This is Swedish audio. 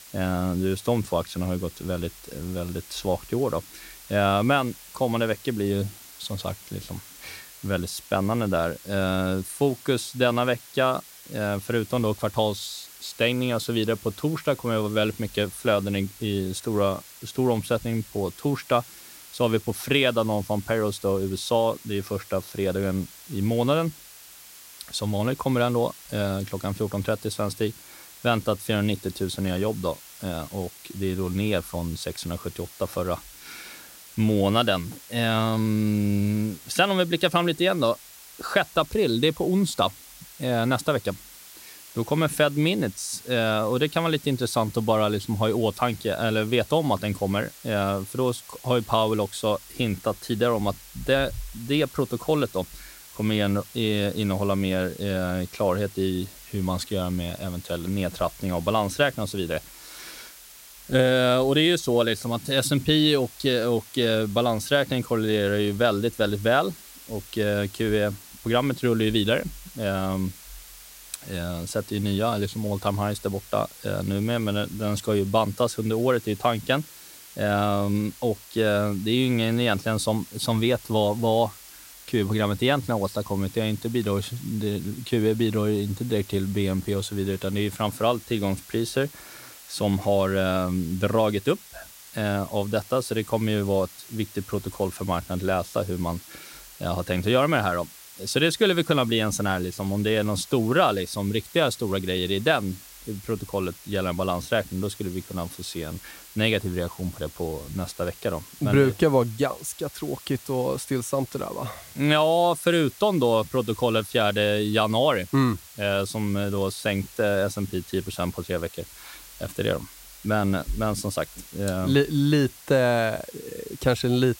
Just de två aktierna har gått väldigt, väldigt svagt i år. Då. Men kommande veckor blir ju som sagt liksom väldigt spännande. där. Fokus denna vecka, förutom då kvartalsstängning och så vidare. På torsdag kommer det att vara väldigt mycket flöden i stora, stor omsättning. På torsdag Så har vi på fredag någon Unperols i USA. Det är första fredagen i månaden. Som vanligt kommer den då eh, klockan 14.30 svensk tid. Väntat 490 000 nya jobb då eh, och det är då ner från 678 förra månaden. Eh, sen om vi blickar fram lite igen då. 6 april, det är på onsdag eh, nästa vecka. Då kommer Fed Minutes eh, och det kan vara lite intressant att bara liksom ha i åtanke eller veta om att den kommer. Eh, för då har ju Powell också hintat tidigare om att det, det protokollet då kommer innehålla mer eh, klarhet i hur man ska göra med eventuell nedtrappning av balansräkning och så vidare. Eh, och det är ju så liksom att S&P och, och eh, balansräkning korrelerar ju väldigt, väldigt väl och eh, QE-programmet rullar ju vidare. Eh, eh, sätter ju nya liksom all time highs där borta eh, nu med, men den, den ska ju bantas under året, i är ju tanken. Eh, och eh, det är ju ingen egentligen som, som vet vad, vad QE-programmet egentligen har åstadkommit. Det är inte bidrag, QE bidrar ju inte direkt till BNP och så vidare utan det är ju framförallt tillgångspriser som har eh, dragit upp eh, av detta. Så det kommer ju vara ett viktigt protokoll för marknaden att läsa hur man eh, har tänkt att göra med det här. Då. Så det skulle vi kunna bli en sån här, liksom, om det är några stora, liksom, riktiga stora grejer i den, protokollet gällande balansräkning, då skulle vi kunna få se en negativ reaktion på det på nästa vecka. Då. Men brukar det brukar vara ganska tråkigt och stillsamt det där, va? Ja, förutom då protokollet 4 januari, mm. eh, som då sänkte S&P 10 på tre veckor efter det. Då. Men, men som sagt... Eh... L- lite Kanske en